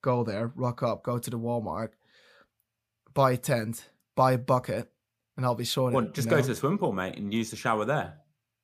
go there, rock up, go to the Walmart. Buy a tent, buy a bucket, and I'll be sorted. Well, just you know? go to the swimming pool, mate, and use the shower